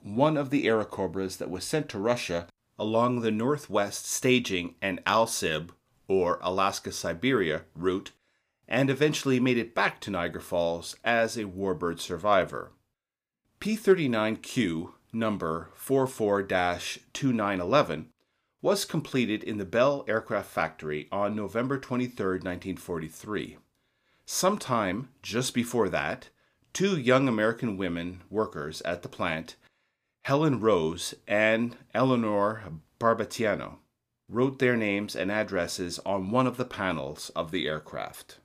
one of the Aero that was sent to Russia along the Northwest Staging and Alsib or Alaska Siberia route and eventually made it back to Niagara Falls as a warbird survivor. P39Q number 44-2911 was completed in the Bell Aircraft Factory on November 23, 1943. Sometime just before that, two young American women workers at the plant, Helen Rose and Eleanor Barbatiano, wrote their names and addresses on one of the panels of the aircraft.